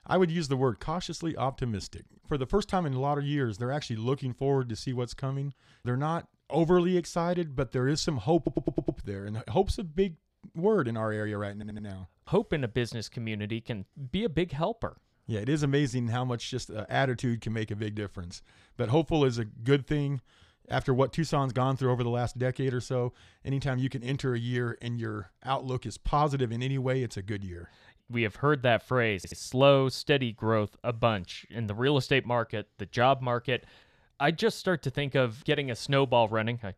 I would use the word cautiously optimistic. For the first time in a lot of years, they're actually looking forward to see what's coming. They're not overly excited, but there is some hope there, and hope's a big Word in our area right now. Hope in a business community can be a big helper. Yeah, it is amazing how much just uh, attitude can make a big difference. But hopeful is a good thing after what Tucson's gone through over the last decade or so. Anytime you can enter a year and your outlook is positive in any way, it's a good year. We have heard that phrase, slow, steady growth, a bunch in the real estate market, the job market. I just start to think of getting a snowball running. I